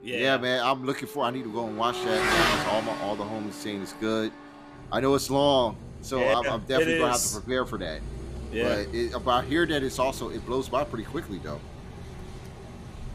um, yeah, yeah, yeah man, I'm looking for. I need to go and watch that, man, because all my all the homies saying it's good. I know it's long, so yeah, I'm, I'm definitely going to have to prepare for that. Yeah, but it, about here, that it's also it blows by pretty quickly,